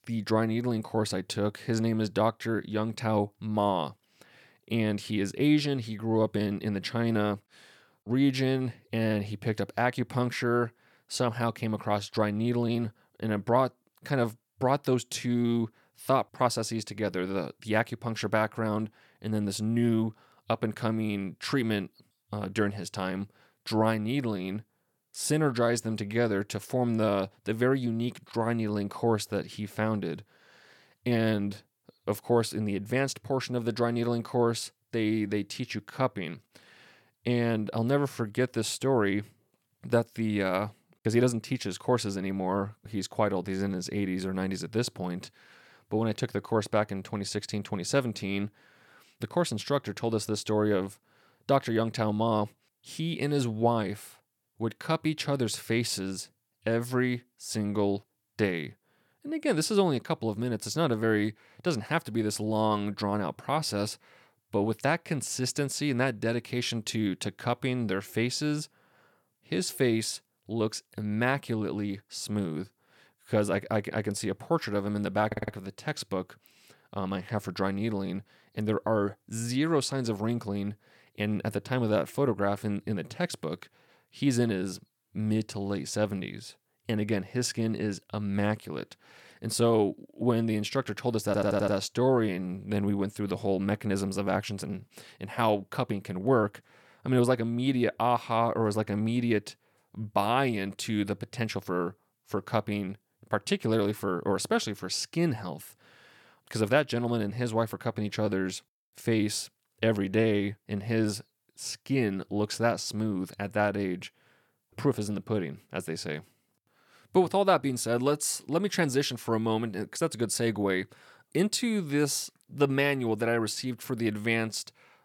the dry needling course I took, his name is Dr. Yungtao Ma. And he is Asian. He grew up in, in the China region and he picked up acupuncture, somehow came across dry needling. And it brought kind of brought those two thought processes together—the the acupuncture background and then this new up-and-coming treatment uh, during his time, dry needling—synergized them together to form the the very unique dry needling course that he founded. And of course, in the advanced portion of the dry needling course, they they teach you cupping. And I'll never forget this story that the. Uh, he doesn't teach his courses anymore. He's quite old, he's in his 80s or 90s at this point. But when I took the course back in 2016-2017, the course instructor told us this story of Dr. Young Tao Ma. He and his wife would cup each other's faces every single day. And again, this is only a couple of minutes. It's not a very it doesn't have to be this long, drawn-out process, but with that consistency and that dedication to to cupping their faces, his face. Looks immaculately smooth because I, I, I can see a portrait of him in the back of the textbook um, I have for dry needling, and there are zero signs of wrinkling. And at the time of that photograph in, in the textbook, he's in his mid to late 70s. And again, his skin is immaculate. And so when the instructor told us that story, and then we went through the whole mechanisms of actions and, and how cupping can work, I mean, it was like immediate aha, or it was like immediate. Buy into the potential for for cupping, particularly for or especially for skin health, because if that gentleman and his wife are cupping each other's face every day, and his skin looks that smooth at that age, proof is in the pudding, as they say. But with all that being said, let's let me transition for a moment because that's a good segue into this the manual that I received for the advanced